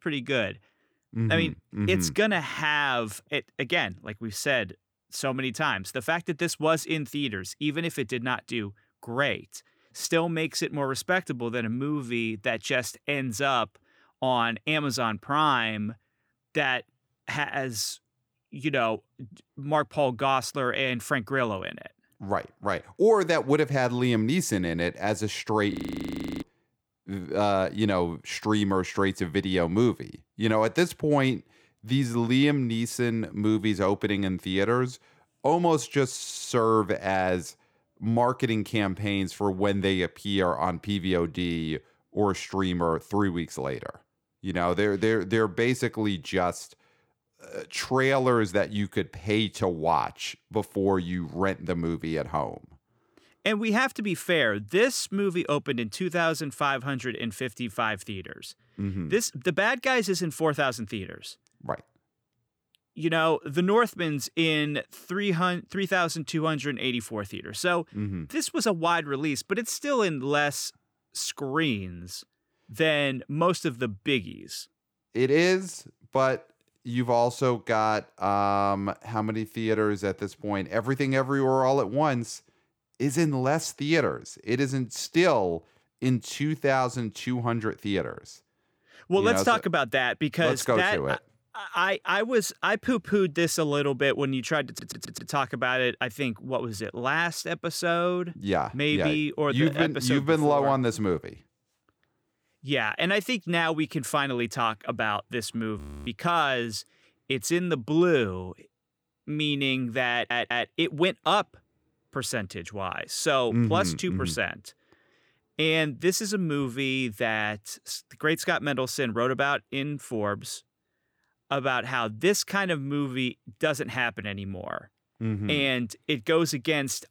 good. Mm-hmm, I mean, mm-hmm. it's gonna have it again, like we've said so many times the fact that this was in theaters, even if it did not do great still makes it more respectable than a movie that just ends up on Amazon Prime that has you know Mark Paul Gossler and Frank Grillo in it. Right, right. Or that would have had Liam Neeson in it as a straight uh you know streamer straight to video movie. You know, at this point these Liam Neeson movies opening in theaters almost just serve as marketing campaigns for when they appear on PVOD or streamer 3 weeks later. You know, they're they're they're basically just uh, trailers that you could pay to watch before you rent the movie at home. And we have to be fair, this movie opened in 2555 theaters. Mm-hmm. This the bad guys is in 4000 theaters. Right. You know, the Northman's in 3,284 3, theaters. So mm-hmm. this was a wide release, but it's still in less screens than most of the biggies. It is, but you've also got um, how many theaters at this point? Everything Everywhere All at Once is in less theaters. It isn't still in 2,200 theaters. Well, you let's know, talk so, about that because. Let's go that, to it. I I was I poo pooed this a little bit when you tried to talk about it. I think what was it last episode? Yeah, maybe yeah. or you've the been, episode you've been before. low on this movie. Yeah, and I think now we can finally talk about this movie because it's in the blue, meaning that it went up percentage wise, so mm-hmm, plus plus two percent. And this is a movie that the great Scott Mendelson wrote about in Forbes. About how this kind of movie doesn't happen anymore, mm-hmm. and it goes against